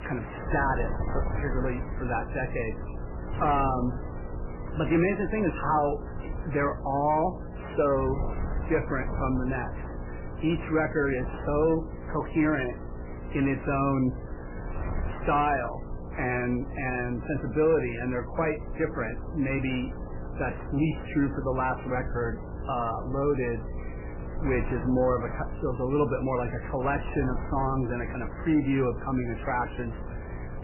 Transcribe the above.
kind of status, particularly for that decade. Um, but the amazing thing is how they're all so different from the next. Each record is so coherent in its own style and, and sensibility, and they're quite different. Maybe that's least true for the last record, uh, Loaded. Which is more of a feels a little bit more like a collection of songs and a kind of preview of coming attractions